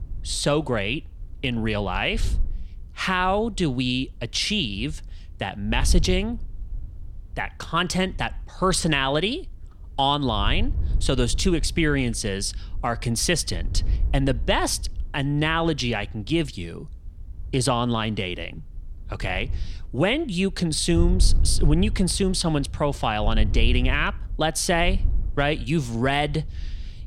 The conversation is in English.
so great? in real life how do we achieve that messaging that content that personality online so those two experiences are consistent and the best analogy i can give you is online dating okay when you consume when you consume someone's profile on a dating app let's say right you've read